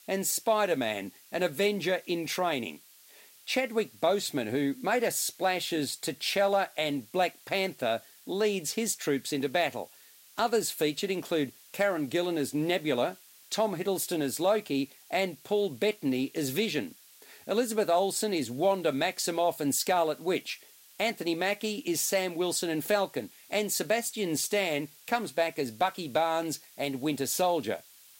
and Spider-Man, an Avenger in training. Chadwick Boseman, who made a splash as T'Challa and Black Panther, leads his troops into battle. Others featured include Karen Gillan as Nebula, Tom Hiddleston as Loki and Paul Bettany as Vision. Elizabeth Olsen is Wanda Maximoff and Scarlet Witch. Anthony Mackie is Sam Wilson and Falcon, and Sebastian Stan comes back as Bucky Barnes and Winter Soldier.